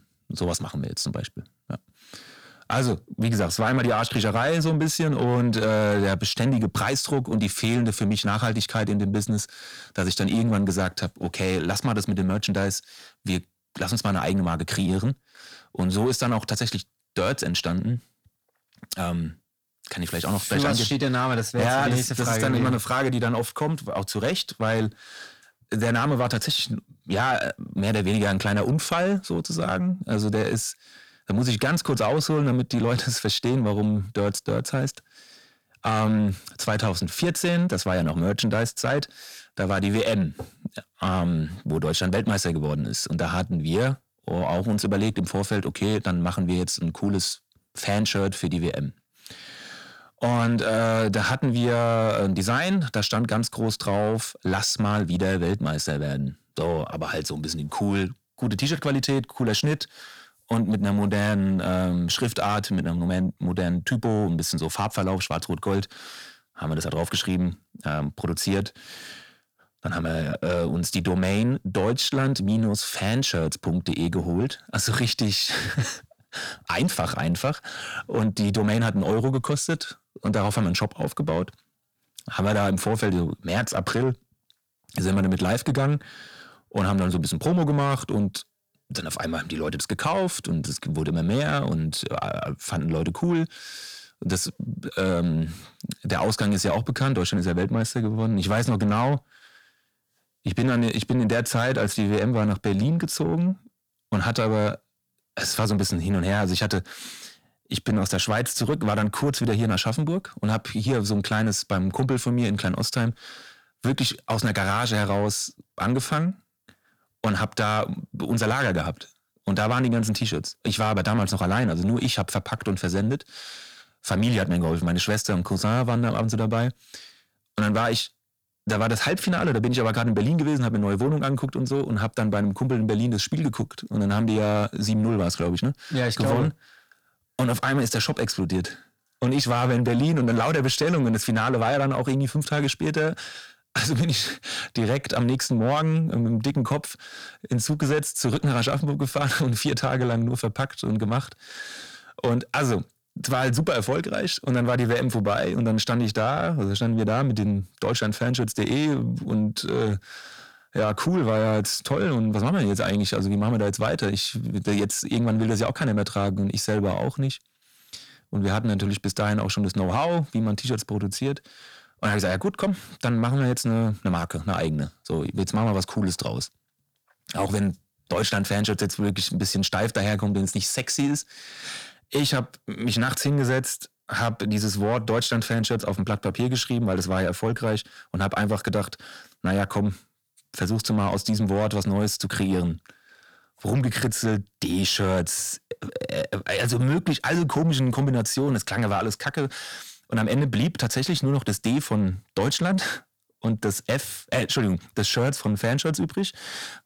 So was machen wir jetzt zum Beispiel. Ja. Also wie gesagt, es war einmal die Arschkriecherei so ein bisschen und äh, der beständige Preisdruck und die fehlende für mich Nachhaltigkeit in dem Business, dass ich dann irgendwann gesagt habe, okay, lass mal das mit dem Merchandise, wir lass uns mal eine eigene Marke kreieren. Und so ist dann auch tatsächlich Dirt entstanden. Ähm, kann ich vielleicht auch noch für vielleicht. Ans- steht der Name? Das ja, die das, das Frage ist dann geben. immer eine Frage, die dann oft kommt, auch zu Recht, weil der Name war tatsächlich, ja, mehr oder weniger ein kleiner Unfall sozusagen. Also der ist, da muss ich ganz kurz ausholen, damit die Leute es verstehen, warum Dirts Dirts heißt. Ähm, 2014, das war ja noch Merchandise-Zeit, da war die WM, ähm, wo Deutschland Weltmeister geworden ist. Und da hatten wir auch uns überlegt im Vorfeld, okay, dann machen wir jetzt ein cooles Fanshirt für die WM. Und äh, da hatten wir ein Design, da stand ganz groß drauf: Lass mal wieder Weltmeister werden. So, aber halt so ein bisschen in cool. Gute T-Shirt-Qualität, cooler Schnitt. Und mit einer modernen ähm, Schriftart, mit einem modernen Typo, ein bisschen so Farbverlauf, schwarz-rot-gold. Haben wir das da draufgeschrieben, ähm, produziert. Dann haben wir äh, uns die Domain deutschland-fanshirts.de geholt. Also richtig einfach, einfach. Und die Domain hat einen Euro gekostet. Und darauf haben wir einen Shop aufgebaut. Haben wir da im Vorfeld, so März, April, sind wir damit live gegangen und haben dann so ein bisschen Promo gemacht und dann auf einmal haben die Leute das gekauft und es wurde immer mehr und fanden Leute cool. Und das, ähm, der Ausgang ist ja auch bekannt, Deutschland ist ja Weltmeister geworden. Ich weiß noch genau, ich bin, an, ich bin in der Zeit, als die WM war, nach Berlin gezogen und hatte aber, es war so ein bisschen hin und her. Also ich hatte... Ich bin aus der Schweiz zurück, war dann kurz wieder hier in Aschaffenburg und habe hier so ein kleines beim Kumpel von mir in Klein Ostheim wirklich aus einer Garage heraus angefangen und habe da unser Lager gehabt und da waren die ganzen T-Shirts. Ich war aber damals noch allein, also nur ich habe verpackt und versendet. Familie hat mir geholfen, meine Schwester und Cousin waren da Abend so dabei. Und dann war ich da war das Halbfinale, da bin ich aber gerade in Berlin gewesen, habe mir neue Wohnung angeguckt und so und habe dann bei einem Kumpel in Berlin das Spiel geguckt und dann haben die ja 7-0, war es, glaube ich, ne? Ja, ich gewonnen. Glaube. Und auf einmal ist der Shop explodiert. Und ich war aber in Berlin und lauter Bestellung, und das Finale war ja dann auch irgendwie fünf Tage später. Also bin ich direkt am nächsten Morgen mit einem dicken Kopf in Zug gesetzt, zurück nach Aschaffenburg gefahren und vier Tage lang nur verpackt und gemacht. Und also, es war halt super erfolgreich. Und dann war die WM vorbei und dann stand ich da, also standen wir da mit den Fanschutz.de und äh, ja, cool, war ja jetzt toll. Und was machen wir denn jetzt eigentlich? Also, wie machen wir da jetzt weiter? Ich, jetzt Irgendwann will das ja auch keiner mehr tragen und ich selber auch nicht. Und wir hatten natürlich bis dahin auch schon das Know-how, wie man T-Shirts produziert. Und dann habe ich gesagt: Ja, gut, komm, dann machen wir jetzt eine, eine Marke, eine eigene. So, jetzt machen wir was Cooles draus. Auch wenn Deutschland-Fanshirts jetzt wirklich ein bisschen steif daherkommt, wenn es nicht sexy ist. Ich habe mich nachts hingesetzt, habe dieses Wort Deutschland-Fanshirts auf ein Blatt Papier geschrieben, weil das war ja erfolgreich und habe einfach gedacht: Naja, komm. Versuchst du mal aus diesem Wort was Neues zu kreieren. Rumgekritzelt, D-Shirts, also möglich, also komischen Kombinationen, das klang ja war alles Kacke. Und am Ende blieb tatsächlich nur noch das D von Deutschland und das F, äh, Entschuldigung, das Shirts von Fanshirts übrig.